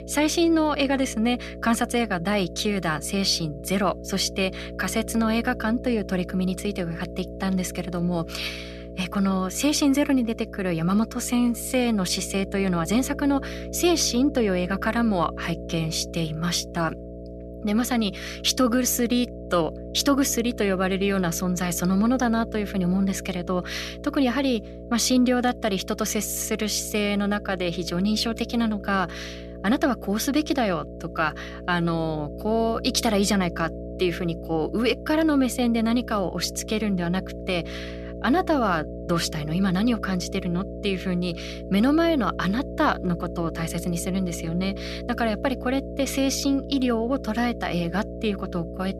最新の映画ですね観察映画第9弾「精神ゼロ」そして仮説の映画館という取り組みについて伺っていったんですけれども。えこの精神ゼロに出てくる山本先生の姿勢というのは前作の精神という映画からも拝見していました。で、まさに人薬と、人薬と呼ばれるような存在そのものだなというふうに思うんですけれど、特にやはり、まあ、診療だったり人と接する姿勢の中で非常に印象的なのが、あなたはこうすべきだよとか、あの、こう生きたらいいじゃないかっていうふうにこう上からの目線で何かを押し付けるんではなくて、あなたはどうしたいの今何を感じているのっていうふうに、目の前のあなたのことを大切にするんですよね。だからやっぱりこれって精神医療を捉えた映画っていうことを超え